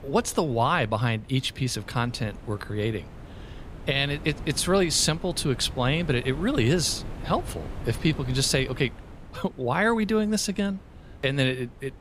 what's the why behind each piece of content we're creating, and it, it, it's really simple to explain, but it, it really is helpful if people can just say, "Okay, why are we doing this again?" And then it it